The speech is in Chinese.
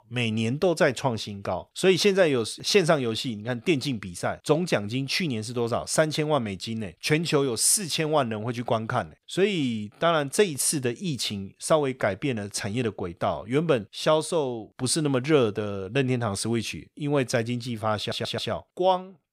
，每年都在创新高。所以现在有线上游戏，你看电竞比赛总奖金去年是多少？三千万美金呢、欸？全球有四千万人会去观看呢、欸。所以当然这一次的疫情稍微改变了产业的轨道，原本销售不是那么热的任天堂 Switch，因为宅经济发酵，光。